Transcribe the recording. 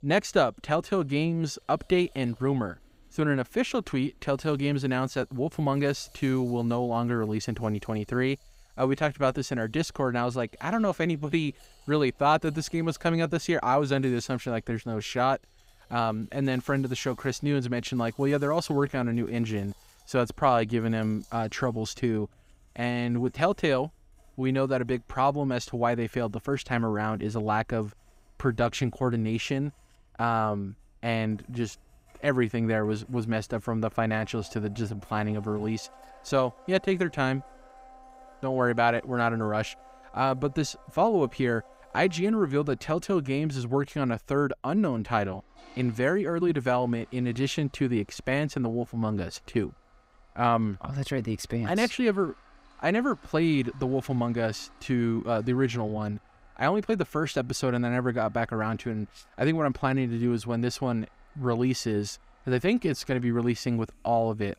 next up telltale games update and rumor so in an official tweet telltale games announced that wolf among us 2 will no longer release in 2023 uh, we talked about this in our discord and i was like i don't know if anybody really thought that this game was coming out this year i was under the assumption like there's no shot um, and then friend of the show Chris Nunes mentioned like, well yeah they're also working on a new engine, so that's probably giving them uh, troubles too. And with Telltale, we know that a big problem as to why they failed the first time around is a lack of production coordination, um, and just everything there was was messed up from the financials to the just planning of a release. So yeah, take their time, don't worry about it. We're not in a rush. Uh, but this follow up here, IGN revealed that Telltale Games is working on a third unknown title. In very early development, in addition to the Expanse and the Wolf Among Us, too. Oh, that's right, the Expanse. I actually ever, I never played the Wolf Among Us to uh, the original one. I only played the first episode, and then I never got back around to it. And I think what I'm planning to do is when this one releases, because I think it's going to be releasing with all of it,